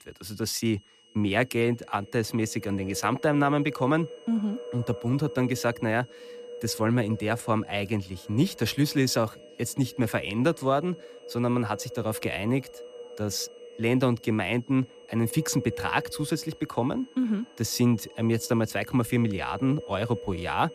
wird, also dass sie mehr Geld anteilsmäßig an den Gesamteinnahmen bekommen mhm. und der Bund hat dann gesagt, naja, das wollen wir in der Form eigentlich nicht. Der Schlüssel ist auch jetzt nicht mehr verändert worden, sondern man hat sich darauf geeinigt, dass... Länder und Gemeinden einen fixen Betrag zusätzlich bekommen. Mhm. Das sind jetzt einmal 2,4 Milliarden Euro pro Jahr.